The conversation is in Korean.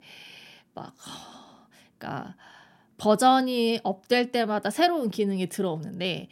막 허... 그러니까 버전이 업될 때마다 새로운 기능이 들어오는데